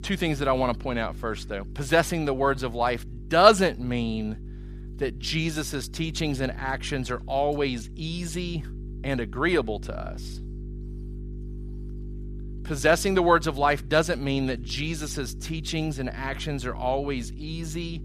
Two things that I want to point out first, though possessing the words of life doesn't mean that Jesus' teachings and actions are always easy and agreeable to us. Possessing the words of life doesn't mean that Jesus' teachings and actions are always easy